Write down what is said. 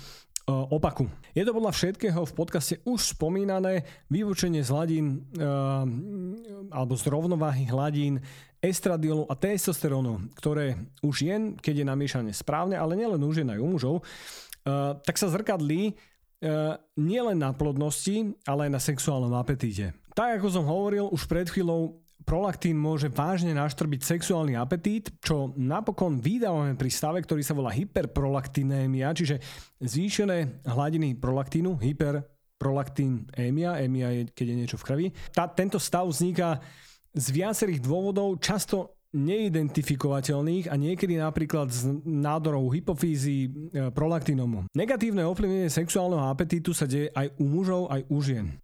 o opaku. Je to podľa všetkého v podcaste už spomínané vyvučenie z hladín e, alebo z rovnováhy hladín estradiolu a testosterónu, ktoré už jen, keď je namiešanie správne, ale nielen u žien, aj u mužov, e, tak sa zrkadlí e, nielen na plodnosti, ale aj na sexuálnom apetite. Tak ako som hovoril už pred chvíľou... Prolaktín môže vážne naštrbiť sexuálny apetít, čo napokon vydávame pri stave, ktorý sa volá hyperprolaktinémia, čiže zvýšené hladiny prolaktínu, hyperprolaktinémia, emia je, keď je niečo v krvi. Tá, tento stav vzniká z viacerých dôvodov, často neidentifikovateľných a niekedy napríklad z nádorov hypofízii prolaktínomu. Negatívne ovplyvnenie sexuálneho apetítu sa deje aj u mužov, aj u žien.